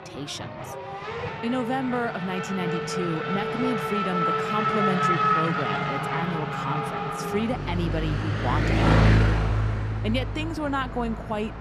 In November of nineteen ninety two Mech made freedom the complimentary program at its annual conference, free to anybody who wanted a copy. And yet things were not going quite